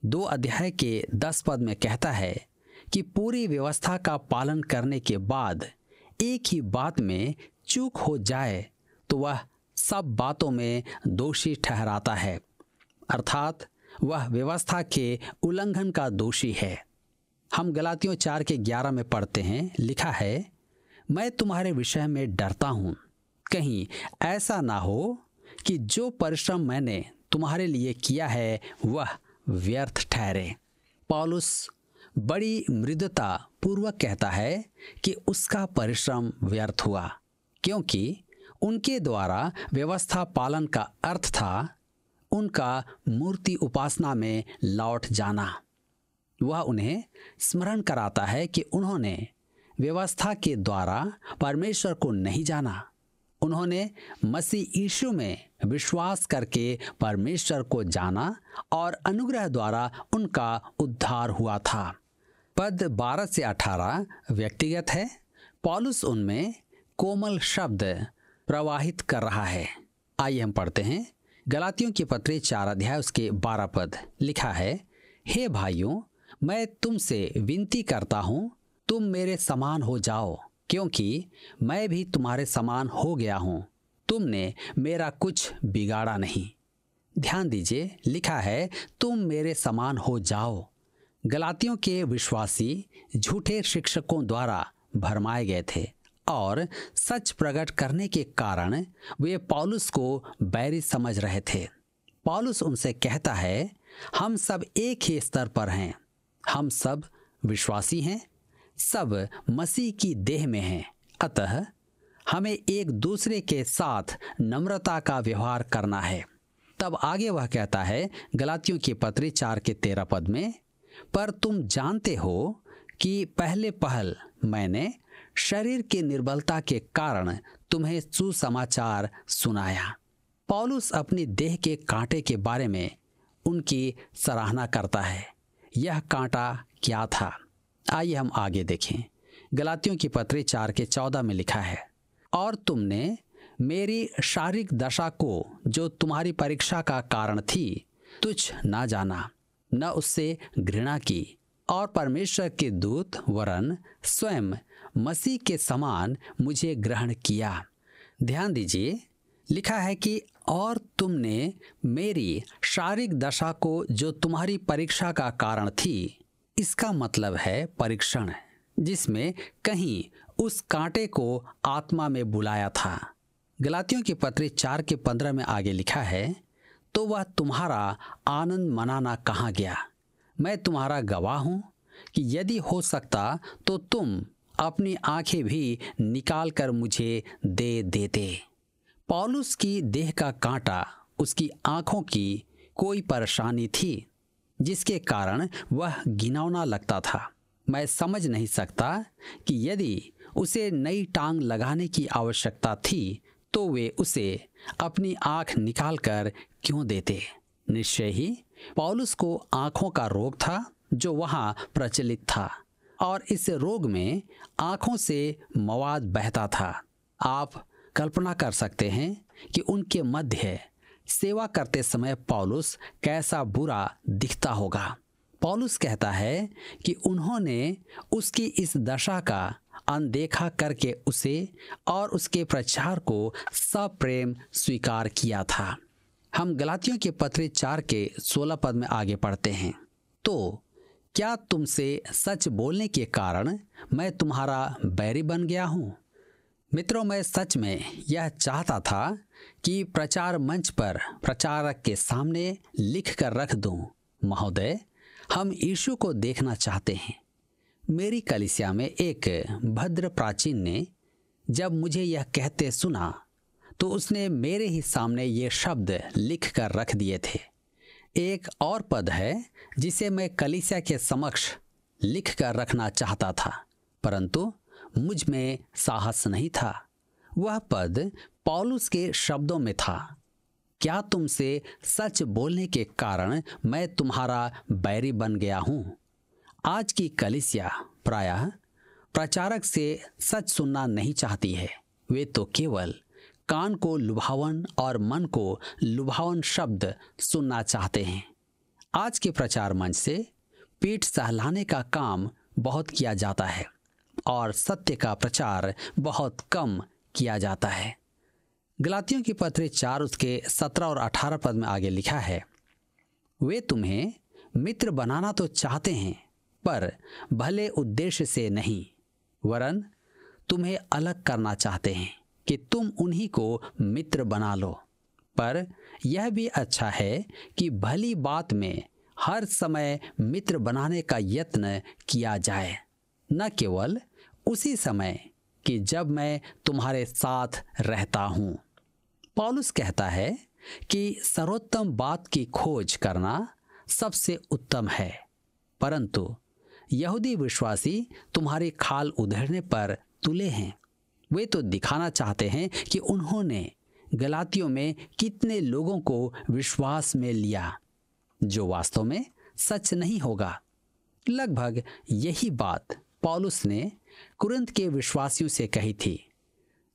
दो अध्याय के दस पद में कहता है कि पूरी व्यवस्था का पालन करने के बाद एक ही बात में चूक हो जाए तो वह सब बातों में दोषी ठहराता है अर्थात वह व्यवस्था के उल्लंघन का दोषी है हम गलातियों चार के ग्यारह में पढ़ते हैं लिखा है मैं तुम्हारे विषय में डरता हूं कहीं ऐसा ना हो कि जो परिश्रम मैंने तुम्हारे लिए किया है वह व्यर्थ ठहरे पॉलुस बड़ी मृदता पूर्वक कहता है कि उसका परिश्रम व्यर्थ हुआ क्योंकि उनके द्वारा व्यवस्था पालन का अर्थ था उनका मूर्ति उपासना में लौट जाना वह उन्हें स्मरण कराता है कि उन्होंने व्यवस्था के द्वारा परमेश्वर को नहीं जाना उन्होंने मसीह ईशु में विश्वास करके परमेश्वर को जाना और अनुग्रह द्वारा उनका उद्धार हुआ था पद 12 से 18 व्यक्तिगत है पॉलुस उनमें कोमल शब्द प्रवाहित कर रहा है आइए हम पढ़ते हैं गलातियों के पत्रे चार अध्याय उसके बारह पद लिखा है हे भाइयों मैं तुमसे विनती करता हूं तुम मेरे समान हो जाओ क्योंकि मैं भी तुम्हारे समान हो गया हूं तुमने मेरा कुछ बिगाड़ा नहीं ध्यान दीजिए लिखा है तुम मेरे समान हो जाओ गलातियों के विश्वासी झूठे शिक्षकों द्वारा भरमाए गए थे और सच प्रकट करने के कारण वे पॉलुस को बैरी समझ रहे थे पॉलुस उनसे कहता है हम सब एक ही स्तर पर हैं हम सब विश्वासी हैं सब मसीह की देह में हैं। अतः हमें एक दूसरे के साथ नम्रता का व्यवहार करना है तब आगे वह कहता है गलातियों की पत्री चार के तेरह पद में पर तुम जानते हो कि पहले पहल मैंने शरीर की निर्बलता के कारण तुम्हें सुसमाचार सुनाया पॉलुस अपने देह के कांटे के बारे में उनकी सराहना करता है यह कांटा क्या था आइए हम आगे देखें गलातियों की पत्री चार के चौदह में लिखा है और तुमने मेरी शारीरिक दशा को जो तुम्हारी परीक्षा का कारण थी तुझ न जाना न उससे घृणा की और परमेश्वर के दूत वरन स्वयं मसीह के समान मुझे ग्रहण किया ध्यान दीजिए लिखा है कि और तुमने मेरी शारीरिक दशा को जो तुम्हारी परीक्षा का कारण थी इसका मतलब है परीक्षण जिसमें कहीं उस कांटे को आत्मा में बुलाया था गलातियों के पत्र चार के पंद्रह में आगे लिखा है तो वह तुम्हारा आनंद मनाना कहाँ गया मैं तुम्हारा गवाह हूं कि यदि हो सकता तो तुम अपनी आंखें भी निकाल कर मुझे दे देते दे। पॉलुस की देह का कांटा उसकी आंखों की कोई परेशानी थी जिसके कारण वह घिनौना लगता था मैं समझ नहीं सकता कि यदि उसे नई टांग लगाने की आवश्यकता थी तो वे उसे अपनी आंख निकालकर क्यों देते निश्चय ही पॉलुस को आंखों का रोग था जो वहां प्रचलित था और इस रोग में आंखों से मवाद बहता था आप कल्पना कर सकते हैं कि उनके मध्य सेवा करते समय पॉलुस कैसा बुरा दिखता होगा पौलुस कहता है कि उन्होंने उसकी इस दशा का अनदेखा करके उसे और उसके प्रचार को सब प्रेम स्वीकार किया था हम गलातियों के पत्र चार के सोलह पद में आगे पढ़ते हैं तो क्या तुमसे सच बोलने के कारण मैं तुम्हारा बैरी बन गया हूं मित्रों मैं सच में यह चाहता था कि प्रचार मंच पर प्रचारक के सामने लिख कर रख दूँ महोदय हम यीशु को देखना चाहते हैं मेरी कलिसिया में एक भद्र प्राचीन ने जब मुझे यह कहते सुना तो उसने मेरे ही सामने ये शब्द लिख कर रख दिए थे एक और पद है जिसे मैं कलिसिया के समक्ष लिख कर रखना चाहता था परंतु मुझ में साहस नहीं था वह पद पॉलुस के शब्दों में था क्या तुमसे सच बोलने के कारण मैं तुम्हारा बैरी बन गया हूं आज की कलिसिया या प्रचारक से सच सुनना नहीं चाहती है वे तो केवल कान को लुभावन और मन को लुभावन शब्द सुनना चाहते हैं आज के प्रचार मंच से पीठ सहलाने का काम बहुत किया जाता है और सत्य का प्रचार बहुत कम किया जाता है गलातियों के पत्र चार उसके सत्रह और अठारह पद में आगे लिखा है वे तुम्हें मित्र बनाना तो चाहते हैं पर भले उद्देश्य से नहीं वरन तुम्हें अलग करना चाहते हैं कि तुम उन्हीं को मित्र बना लो पर यह भी अच्छा है कि भली बात में हर समय मित्र बनाने का यत्न किया जाए न केवल उसी समय कि जब मैं तुम्हारे साथ रहता हूं पॉलुस कहता है कि सर्वोत्तम बात की खोज करना सबसे उत्तम है परंतु यहूदी विश्वासी तुम्हारी खाल उधरने पर तुले हैं वे तो दिखाना चाहते हैं कि उन्होंने गलातियों में कितने लोगों को विश्वास में लिया जो वास्तव में सच नहीं होगा लगभग यही बात पॉलुस ने कुरंत के विश्वासियों से कही थी